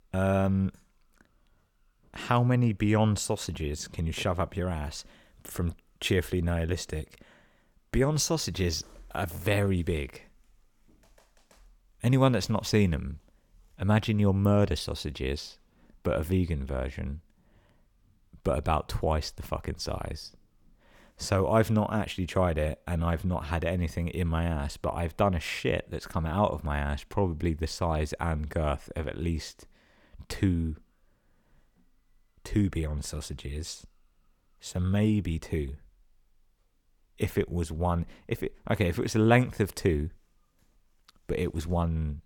um how many beyond sausages can you shove up your ass from cheerfully nihilistic beyond sausages are very big anyone that's not seen them imagine your murder sausages but a vegan version but about twice the fucking size so i've not actually tried it and i've not had anything in my ass but i've done a shit that's come out of my ass probably the size and girth of at least Two. Two beyond sausages, so maybe two. If it was one, if it okay, if it was a length of two, but it was one